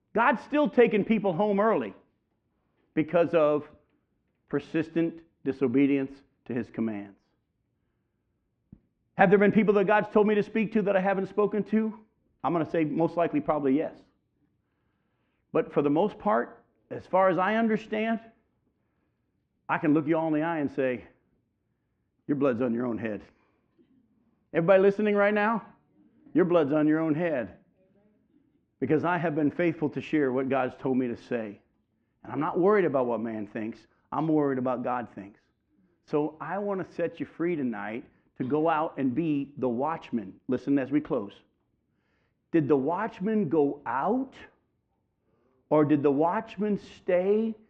God's still taking people home early because of persistent disobedience to his commands have there been people that god's told me to speak to that i haven't spoken to i'm going to say most likely probably yes but for the most part as far as i understand i can look you all in the eye and say your blood's on your own head everybody listening right now your blood's on your own head because i have been faithful to share what god's told me to say and i'm not worried about what man thinks i'm worried about what god thinks so i want to set you free tonight to go out and be the watchman listen as we close did the watchman go out or did the watchman stay